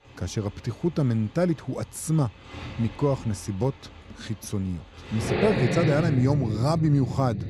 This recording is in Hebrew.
כאשר הפתיחות המנטלית הועצמה מכוח נסיבות חיצוניות. הוא מספר כיצד היה להם יום רע במיוחד